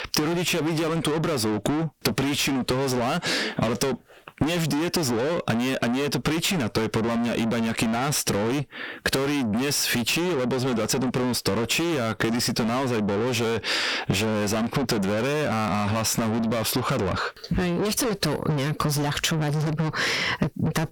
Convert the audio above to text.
tí rodičia vidia len tú obrazovku, tú príčinu toho zla, ale to nevždy je to zlo a nie, a nie je to príčina. To je podľa mňa iba nejaký nástroj ktorý dnes fičí, lebo sme v 21. storočí a kedy si to naozaj bolo, že, že zamknuté dvere a, a hlasná hudba v sluchadlách. Aj nechceme to nejako zľahčovať, lebo tá